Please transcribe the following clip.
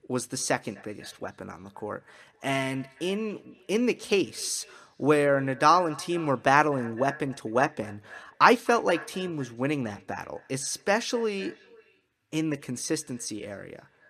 was the second biggest weapon on the court. And in in the case where Nadal and Team were battling weapon to weapon, I felt like Team was winning that battle, especially in the consistency area,